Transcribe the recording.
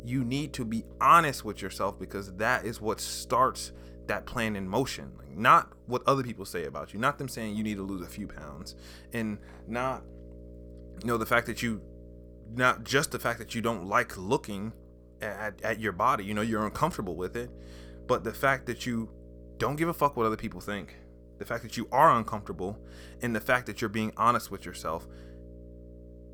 You need to be honest with yourself because that is what starts that plan in motion. Like, not what other people say about you. Not them saying you need to lose a few pounds, and not you know the fact that you. Not just the fact that you don't like looking at, at, at your body, you know, you're uncomfortable with it, but the fact that you don't give a fuck what other people think, the fact that you are uncomfortable, and the fact that you're being honest with yourself